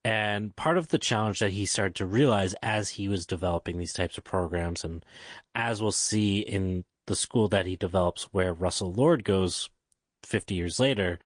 And part of the challenge that he started to realize as he was developing these types of programs, and as we'll see in the school that he develops, where Russell Lord goes 50 years later,